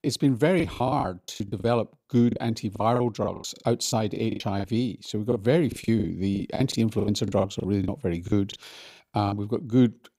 it's been very hard to develop good antiviral drugs outside HIV. So we've got very few. The anti-influenza drugs are really not very good. Uh, we've got good